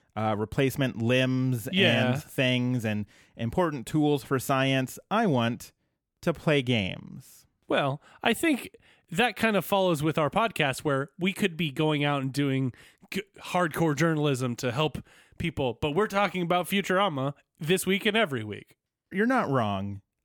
uh, replacement limbs yeah. and things and important tools for science. I want to play games well, I think. That kind of follows with our podcast where we could be going out and doing g- hardcore journalism to help people, but we're talking about Futurama this week and every week. You're not wrong.